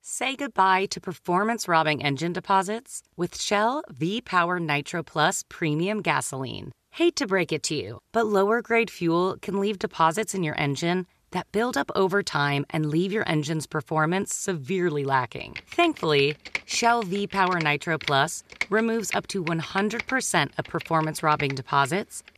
Say goodbye to performance robbing engine deposits with Shell V Power Nitro Plus Premium Gasoline. Hate to break it to you, but lower grade fuel can leave deposits in your engine that build up over time and leave your engine's performance severely lacking. Thankfully, Shell V Power Nitro Plus. Removes up to 100% of performance robbing deposits